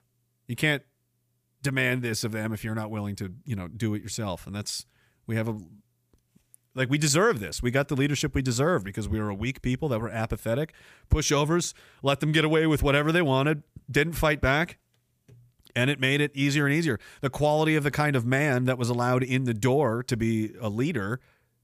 You can't demand this of them if you're not willing to, you know, do it yourself. And that's we have a. Like, we deserve this. We got the leadership we deserve because we were a weak people that were apathetic, pushovers, let them get away with whatever they wanted, didn't fight back, and it made it easier and easier. The quality of the kind of man that was allowed in the door to be a leader